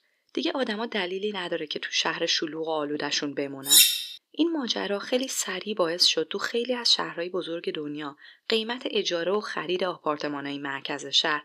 دیگه آدما دلیلی نداره که تو شهر شلوغ و آلودشون بمونن. این ماجرا خیلی سریع باعث شد تو خیلی از شهرهای بزرگ دنیا قیمت اجاره و خرید آپارتمانهای مرکز